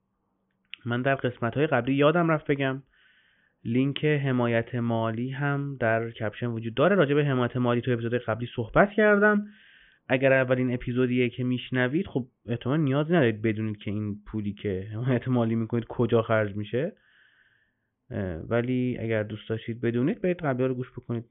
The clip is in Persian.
من در قسمت های قبلی یادم رفت بگم لینک حمایت مالی هم در کپشن وجود داره راجع به حمایت مالی توی اپیزود قبلی صحبت کردم اگر اولین اپیزودیه که میشنوید خب احتمال نیازی نیاز ندارید بدونید که این پولی که حمایت مالی میکنید کجا خرج میشه ولی اگر دوست داشتید بدونید برید قبلی ها رو گوش بکنید